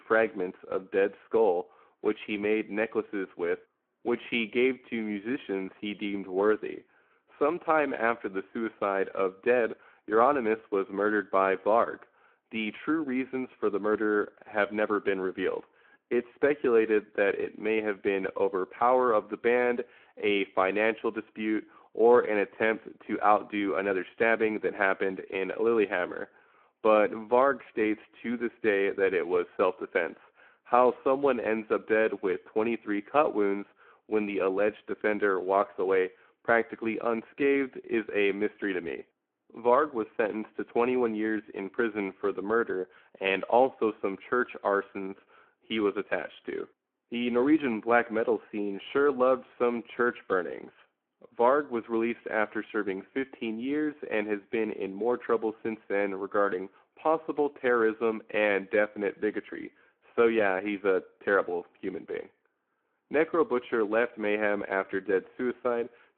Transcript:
fragments of dead skull, which he made necklaces with, which he gave to musicians he deemed worthy. Sometime after the suicide of Dead, Euronymous was murdered by Varg. The true reasons for the murder have never been revealed. It's speculated that it may have been over power of the band, a financial dispute, or an attempt to outdo another stabbing that happened in Lilyhammer. But Varg states to this day that it was self-defense. How someone ends up dead with 23 cut wounds when the alleged defender walks away practically unscathed is a mystery to me. Varg was sentenced to 21 years in prison for the murder and also some church arsons he was attached to. The Norwegian black metal scene sure loved some church burnings. Varg was released after serving 15 years and has been in more trouble since then regarding possible terrorism and definite bigotry. So yeah, he's a terrible human being necro butcher left mayhem after dead suicide